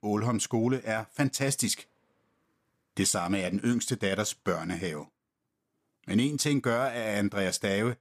Ålholmskole, skole, er fantastisk. Det samme er den yngste datters børnehave. Men en ting gør, at Andreas Stave